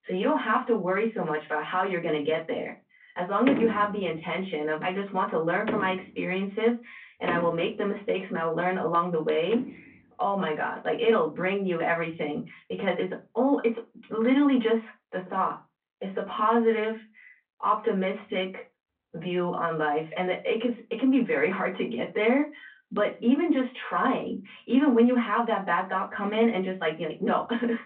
so you don't have to worry so much about how you're going to get there as long as you have the intention of i just want to learn from my experiences and i will make the mistakes and i will learn along the way oh my god like it'll bring you everything because it's all oh, it's literally just the thought it's the positive optimistic view on life and it can, it can be very hard to get there. but even just trying, even when you have that bad thought come in and just like be like, no,